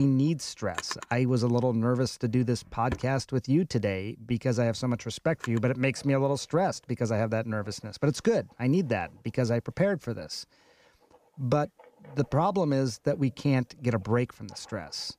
need stress. I was a little nervous to do this podcast with you today because I have so much respect for you, but it makes me a little stressed because I have that nervousness. But it's good. I need that because I prepared for this. But the problem is that we can't get a break from the stress.